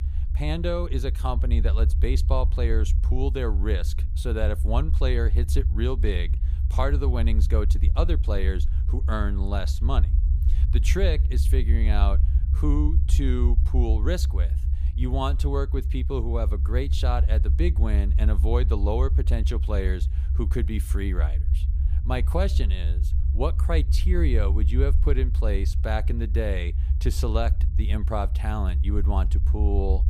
Pando is a company that lets baseball players pool their risk, so that if one player hits it real big, part of the winnings go to the other players who earn less money. The trick is figuring out who to pool risk with. You want to work with people who have a great shot at the big win and avoid the lower potential players who could be free riders. My question is, what criteria would you have put in place back in the day to select the improv talent you would want to pool